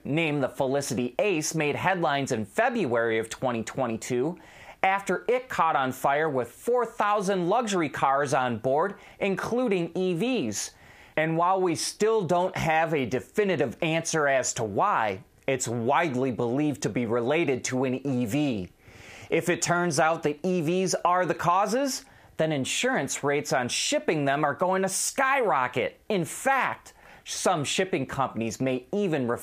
named the Felicity Ace made headlines in February of 2022 after it caught on fire with 4,000 luxury cars on board, including EVs. And while we still don't have a definitive answer as to why, it's widely believed to be related to an EV. If it turns out that EVs are the causes, then insurance rates on shipping them are going to skyrocket. In fact, some shipping companies may even